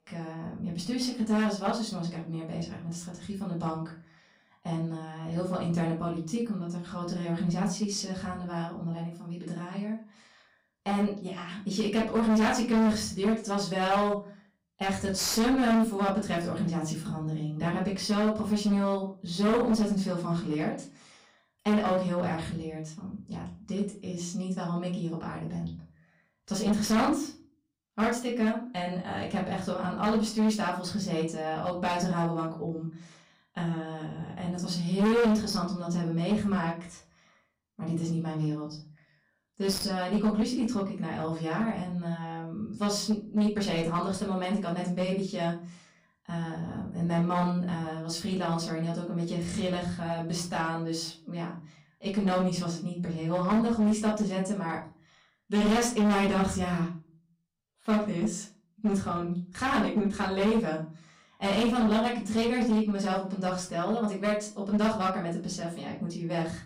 uh, meer bestuurssecretaris was. Dus toen was ik echt meer bezig met de strategie van de bank. En uh, heel veel interne politiek, omdat er grote reorganisaties uh, gaande waren onder leiding van Wie Bedraaier. En ja, weet je, ik heb organisatiekunde gestudeerd. Het was wel echt het summum voor wat betreft organisatieverandering. Daar heb ik zo professioneel zo ontzettend veel van geleerd. En ook heel erg geleerd van: ja, dit is niet waarom ik hier op aarde ben. Het was interessant, hartstikke. En uh, ik heb echt aan alle bestuurstafels gezeten, ook buiten Rabobank om. Uh, en het was heel interessant om dat te hebben meegemaakt. Maar dit is niet mijn wereld. Dus uh, die conclusie die trok ik na elf jaar. En het uh, was niet per se het handigste moment. Ik had net een babytje. Uh, en mijn man uh, was freelancer en die had ook een beetje grillig uh, bestaan. Dus ja, economisch was het niet per se heel handig om die stap te zetten. Maar de rest in mij dacht ja fuck this ik moet gewoon gaan ik moet gaan leven en een van de belangrijke triggers die ik mezelf op een dag stelde want ik werd op een dag wakker met het besef van ja ik moet hier weg